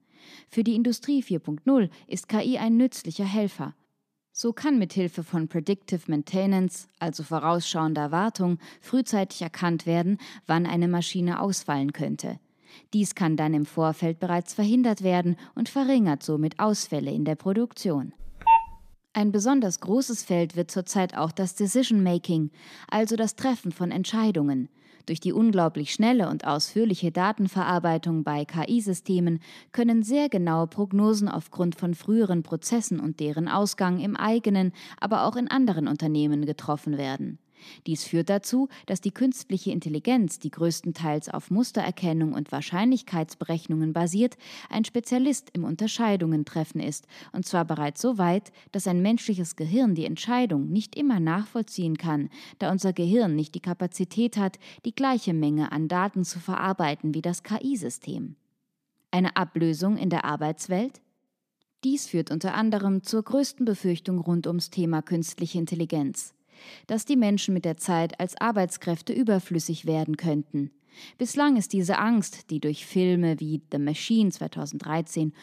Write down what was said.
Für die Industrie 4.0 ist KI ein nützlicher Helfer. So kann mithilfe von Predictive Maintenance, also vorausschauender Wartung, frühzeitig erkannt werden, wann eine Maschine ausfallen könnte. Dies kann dann im Vorfeld bereits verhindert werden und verringert somit Ausfälle in der Produktion. Ein besonders großes Feld wird zurzeit auch das Decision-Making, also das Treffen von Entscheidungen. Durch die unglaublich schnelle und ausführliche Datenverarbeitung bei KI-Systemen können sehr genaue Prognosen aufgrund von früheren Prozessen und deren Ausgang im eigenen, aber auch in anderen Unternehmen getroffen werden. Dies führt dazu, dass die künstliche Intelligenz, die größtenteils auf Mustererkennung und Wahrscheinlichkeitsberechnungen basiert, ein Spezialist im Unterscheidungen treffen ist. Und zwar bereits so weit, dass ein menschliches Gehirn die Entscheidung nicht immer nachvollziehen kann, da unser Gehirn nicht die Kapazität hat, die gleiche Menge an Daten zu verarbeiten wie das KI-System. Eine Ablösung in der Arbeitswelt? Dies führt unter anderem zur größten Befürchtung rund ums Thema künstliche Intelligenz. Dass die Menschen mit der Zeit als Arbeitskräfte überflüssig werden könnten. Bislang ist diese Angst, die durch Filme wie The Machine 2013